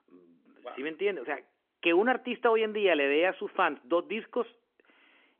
Wow. ¿Sí me entiendes? O sea, que un artista hoy en día le dé a sus fans dos discos